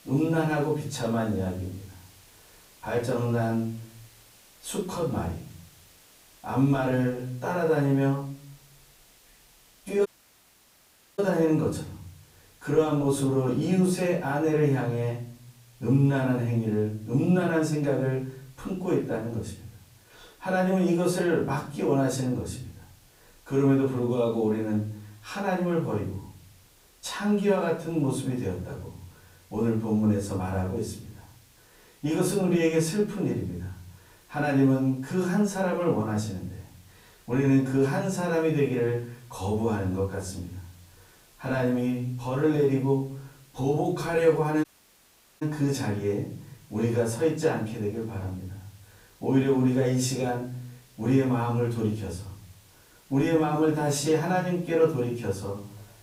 음란하고 비참한 이야기입니다. 발정난 수컷 말이 암말을 따라다니며 뛰어다니는 것처럼 그러한 모습으로 이웃의 아내를 향해 음란한 행위를 음란한 생각을 품고 있다는 것입니다. 하나님은 이것을 막기 원하시는 것입니다. 그럼에도 불구하고 우리는 하나님을 버리고 창기와 같은 모습이 되었다고 오늘 본문에서 말하고 있습니다. 이것은 우리에게 슬픈 일입니다. 하나님은 그한 사람을 원하시는데 우리는 그한 사람이 되기를 거부하는 것 같습니다. 하나님이 벌을 내리고 보복하려고 하는 그 자리에 우리가 서 있지 않게 되길 바랍니다. 오히려 우리가 이 시간 우리의 마음을 돌이켜서 우리의 마음을 다시 하나님께로 돌이켜서